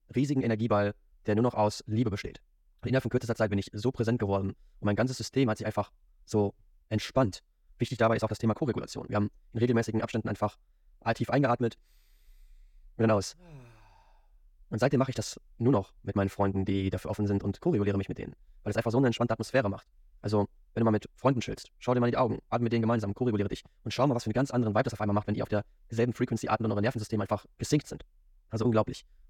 riesigen Energieball, der nur noch aus Liebe besteht. Und innerhalb von kürzester Zeit bin ich so präsent geworden und mein ganzes System hat sich einfach so entspannt. Wichtig dabei ist auch das Thema Koregulation Wir haben in regelmäßigen Abständen einfach tief eingeatmet und dann aus. Und seitdem mache ich das nur noch mit meinen Freunden, die dafür offen sind und co-reguliere mich mit denen, weil es einfach so eine entspannte Atmosphäre macht. Also, wenn du mal mit Freunden chillst, schau dir mal in die Augen, atme mit denen gemeinsam, co-reguliere dich und schau mal, was für einen ganz anderen Vibe das auf einmal macht, wenn ihr auf der selben Frequency atmet und eure Nervensysteme einfach gesinkt sind. Also unglaublich.